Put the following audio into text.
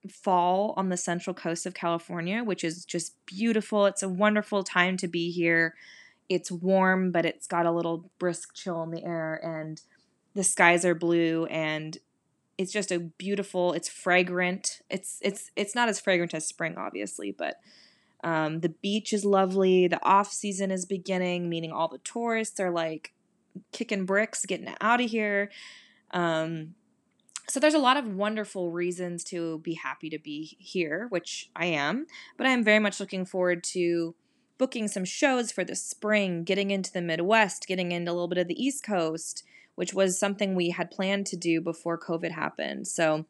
fall on the central coast of California, which is just beautiful. It's a wonderful time to be here. It's warm, but it's got a little brisk chill in the air and the skies are blue and it's just a beautiful. It's fragrant. It's it's it's not as fragrant as spring, obviously. But um, the beach is lovely. The off season is beginning, meaning all the tourists are like kicking bricks, getting out of here. Um, so there's a lot of wonderful reasons to be happy to be here, which I am. But I am very much looking forward to booking some shows for the spring, getting into the Midwest, getting into a little bit of the East Coast. Which was something we had planned to do before COVID happened. So,